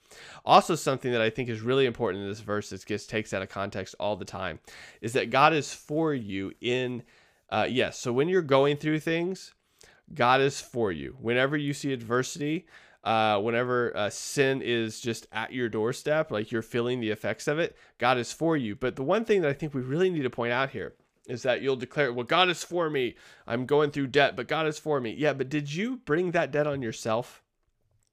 Also, something that I think is really important in this verse that gets, takes out of context all the time is that God is for you in, uh, yes, so when you're going through things, God is for you. Whenever you see adversity, uh, whenever uh, sin is just at your doorstep, like you're feeling the effects of it, God is for you. But the one thing that I think we really need to point out here is that you'll declare, well, God is for me. I'm going through debt, but God is for me. Yeah, but did you bring that debt on yourself?